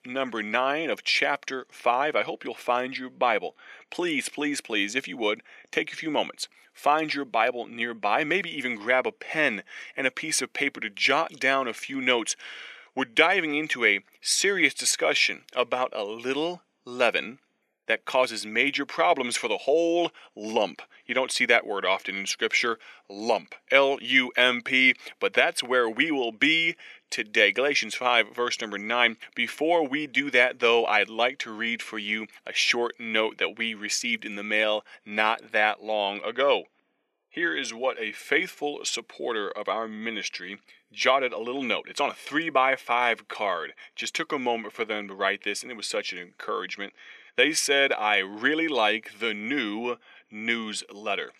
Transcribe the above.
number nine of chapter five. I hope you'll find your Bible. Please, please, please, if you would, take a few moments. Find your Bible nearby. Maybe even grab a pen and a piece of paper to jot down a few notes. We're diving into a serious discussion about a little leaven that causes major problems for the whole lump you don't see that word often in scripture lump l-u-m-p but that's where we will be today galatians 5 verse number 9 before we do that though i'd like to read for you a short note that we received in the mail not that long ago here is what a faithful supporter of our ministry jotted a little note it's on a three by five card just took a moment for them to write this and it was such an encouragement they said, I really like the new newsletter.